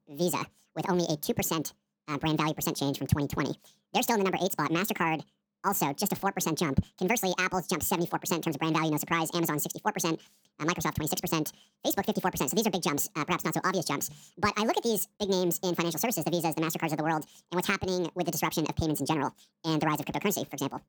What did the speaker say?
Visa with only a 2% uh, brand value percent change from 2020. They're still in the number eight spot. MasterCard also just a 4% jump. Conversely, Apple's jumped 74% in terms of brand value, no surprise. Amazon 64%, uh, Microsoft 26%, Facebook 54%. So these are big jumps, uh, perhaps not so obvious jumps. But I look at these. Big names in financial services, the Visas, the MasterCards of the world, and what's happening with the disruption of payments in general and the rise of cryptocurrency, for example.